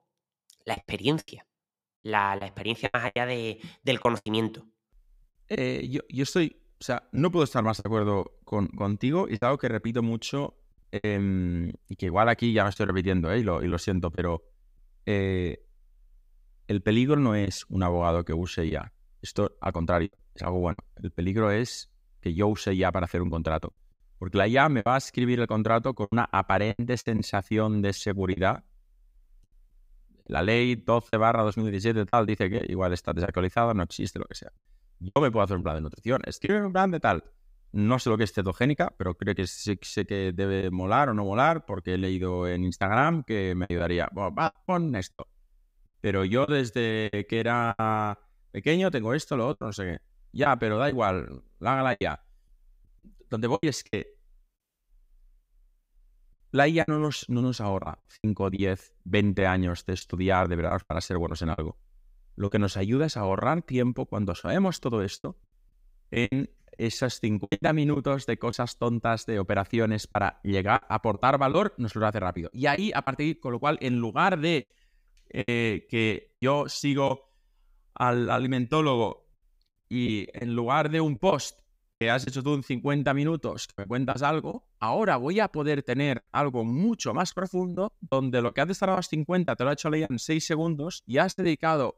la experiencia. La, la experiencia más allá de, del conocimiento. Eh, yo estoy... Yo o sea, no puedo estar más de acuerdo con, contigo y es algo que repito mucho eh, y que igual aquí ya me estoy repitiendo eh, y, lo, y lo siento, pero eh, el peligro no es un abogado que use IA esto al contrario, es algo bueno el peligro es que yo use IA para hacer un contrato, porque la IA me va a escribir el contrato con una aparente sensación de seguridad la ley 12 barra 2017 tal, dice que igual está desactualizada, no existe lo que sea yo me puedo hacer un plan de nutrición. Escribe un plan de tal. No sé lo que es cetogénica, pero creo que sí, sé que debe molar o no molar, porque he leído en Instagram que me ayudaría. Bueno, va, pon esto. Pero yo desde que era pequeño tengo esto, lo otro, no sé qué. Ya, pero da igual. La haga la IA. Donde voy es que la IA no, los, no nos ahorra 5, 10, 20 años de estudiar de verdad para ser buenos en algo. Lo que nos ayuda es a ahorrar tiempo cuando sabemos todo esto en esos 50 minutos de cosas tontas, de operaciones, para llegar a aportar valor, nos lo hace rápido. Y ahí, a partir, con lo cual, en lugar de eh, que yo sigo al alimentólogo, y en lugar de un post que has hecho tú en 50 minutos, que me cuentas algo, ahora voy a poder tener algo mucho más profundo, donde lo que has a los 50 te lo ha hecho leer en 6 segundos y has dedicado.